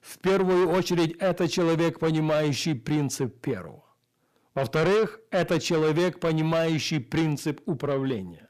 В первую очередь, это человек, понимающий принцип первого. Во-вторых, это человек, понимающий принцип управления.